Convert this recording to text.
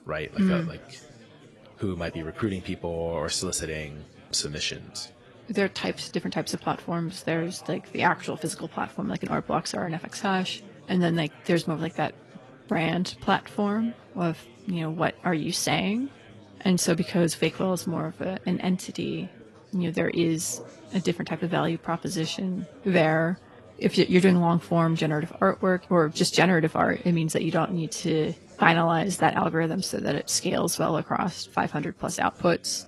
right like mm. a, like who might be recruiting people or soliciting submissions there are types different types of platforms there's like the actual physical platform like an art blocks or an fx hash and then like there's more of like that brand platform of you know what are you saying and so because wakewell is more of a, an entity you know there is a different type of value proposition there. If you're doing long form generative artwork or just generative art, it means that you don't need to finalize that algorithm so that it scales well across 500 plus outputs.